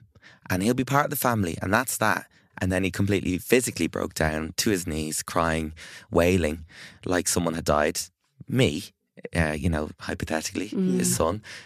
and he'll be part of the family. And that's that. And then he completely physically broke down to his knees, crying, wailing like someone had died. Me. Uh, you know, hypothetically, mm. his son,